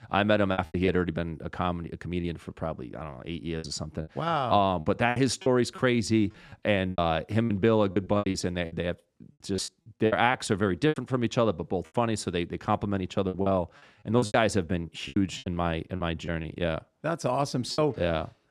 I met him after he had already been a comedy a comedian for probably, I don't know, eight years or something. Wow. Um, but that his story's crazy and uh, him and Bill are good buddies and they they have just their acts are very different from each other but both funny. So they, they complement each other well. And those guys have been huge in my in my journey. Yeah. That's awesome. So yeah